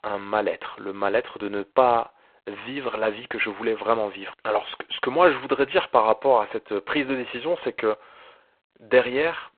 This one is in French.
un mal être le mal être de ne pas vivre la vie que je voulais vraiment vivre. Alors ce que, ce que moi je voudrais dire par rapport à cette prise de décision, c'est que derrière,